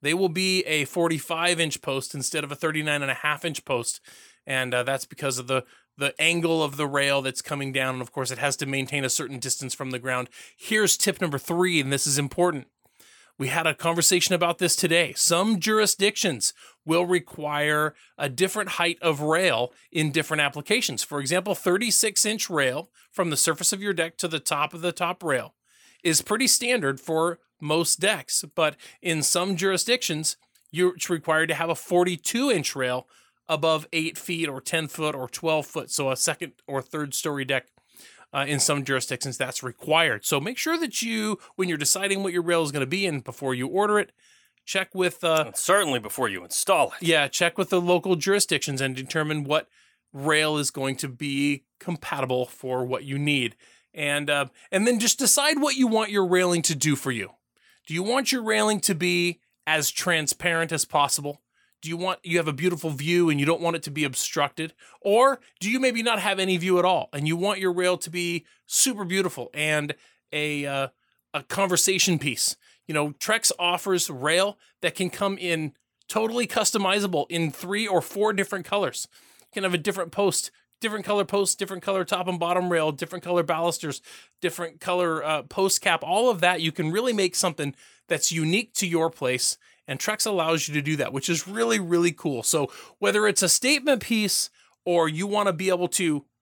they will be a 45 inch post instead of a 39 and a half inch post and uh, that's because of the the angle of the rail that's coming down. And of course, it has to maintain a certain distance from the ground. Here's tip number three, and this is important. We had a conversation about this today. Some jurisdictions will require a different height of rail in different applications. For example, 36 inch rail from the surface of your deck to the top of the top rail is pretty standard for most decks. But in some jurisdictions, you're required to have a 42 inch rail. Above eight feet or ten foot or twelve foot, so a second or third story deck uh, in some jurisdictions that's required. So make sure that you, when you're deciding what your rail is going to be, in before you order it, check with uh, certainly before you install it. Yeah, check with the local jurisdictions and determine what rail is going to be compatible for what you need, and uh, and then just decide what you want your railing to do for you. Do you want your railing to be as transparent as possible? Do you want you have a beautiful view and you don't want it to be obstructed, or do you maybe not have any view at all and you want your rail to be super beautiful and a uh, a conversation piece? You know, Trex offers rail that can come in totally customizable in three or four different colors. You can have a different post, different color posts, different color top and bottom rail, different color balusters, different color uh, post cap. All of that you can really make something that's unique to your place and Trex allows you to do that which is really really cool. So whether it's a statement piece or you want to be able to